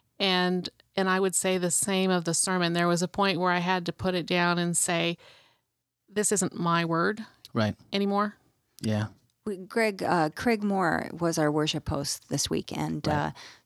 and and I would say the same of the sermon there was a point where I had to put it down and say this isn't my word right anymore yeah greg uh, craig moore was our worship host this week and right. uh,